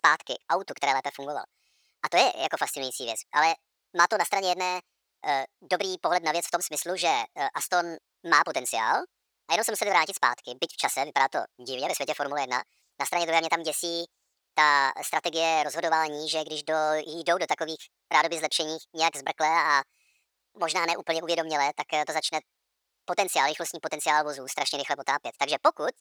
autu, které lépe fungovalo. A to je jako fascinující věc. Ale má to na straně jedné eh, dobrý pohled na věc v tom smyslu, že eh, Aston má potenciál a jenom se museli vrátit zpátky, byť v čase, vypadá to divně ve světě Formule 1. Na straně druhé mě tam děsí ta strategie rozhodování, že když do, jdou do takových rádoby zlepšení nějak zbrkle a možná neúplně uvědomělé, tak to začne potenciál, rychlostní potenciál vozů strašně rychle potápět. Takže pokud